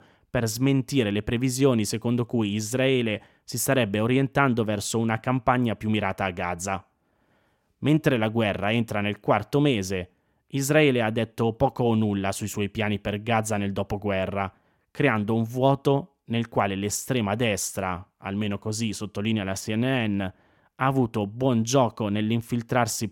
per smentire le previsioni secondo cui Israele si sarebbe orientando verso una campagna più mirata a Gaza. Mentre la guerra entra nel quarto mese, Israele ha detto poco o nulla sui suoi piani per Gaza nel dopoguerra, creando un vuoto nel quale l'estrema destra, almeno così sottolinea la CNN, ha avuto buon gioco nell'infiltrarsi